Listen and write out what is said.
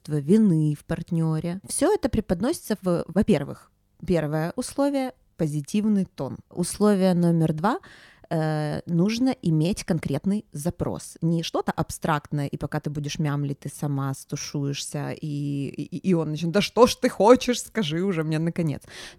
вины в партнере. Все это преподносится, в, во-первых. Первое условие позитивный тон. Условие номер два нужно иметь конкретный запрос. Не что-то абстрактное, и пока ты будешь мямлить, ты сама стушуешься, и, и, и он начинает, да что ж ты хочешь, скажи уже мне наконец.